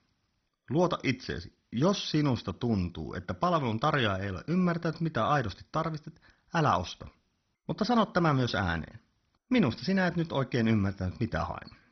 Luota itseesi. Jos sinusta tuntuu, että palvelun tarjoaja ei ole ymmärtänyt, mitä aidosti tarvitset, älä osta. Mutta sano tämä myös ääneen. Minusta sinä et nyt oikein ymmärtänyt, mitä hain.